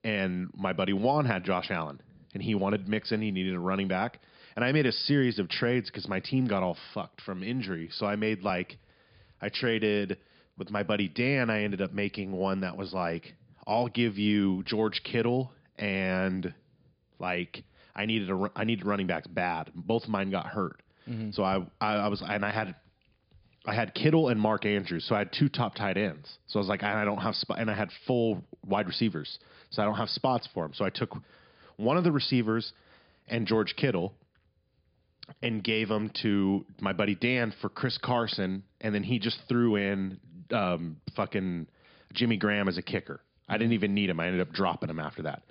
and my buddy Juan had Josh Allen, and he wanted Mixon. He needed a running back. And I made a series of trades because my team got all fucked from injury. So I made like, I traded with my buddy Dan. I ended up making one that was like, I'll give you George Kittle and like I needed a I needed running backs bad. Both of mine got hurt, mm-hmm. so I, I, I was and I had I had Kittle and Mark Andrews. So I had two top tight ends. So I was like, and I don't have sp- and I had full wide receivers. So I don't have spots for him. So I took one of the receivers and George Kittle and gave them to my buddy dan for chris carson and then he just threw in um, fucking jimmy graham as a kicker i didn't even need him i ended up dropping him after that